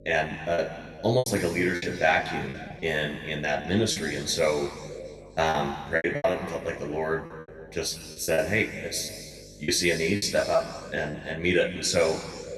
and uh, almost like a leadership vacuum in in that ministry. And so um prayed about it and felt like the Lord just said, hey, it's you see a need, step up and, and meet it. And so